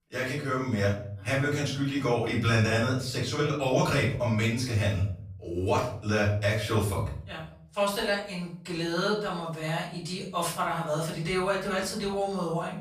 Jeg kan ikke dem mere. Nej. Han blev kan skyldig i går i blandt andet seksuelle overgreb og menneskehandel. What the actual fuck? Ja. Yeah. Forestiller en glæde, der må være i de ofre, der har været. Fordi det er jo, det er jo altid det ord mod ord, ikke?